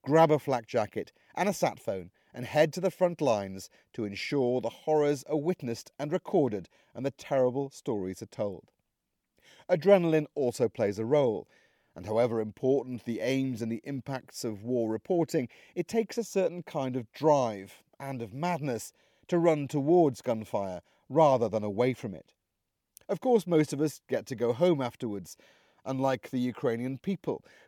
grab a flak jacket and a sat phone, and head to the front lines to ensure the horrors are witnessed and recorded and the terrible stories are told. Adrenaline also plays a role. And however important the aims and the impacts of war reporting, it takes a certain kind of drive and of madness. To run towards gunfire rather than away from it. Of course, most of us get to go home afterwards, unlike the Ukrainian people,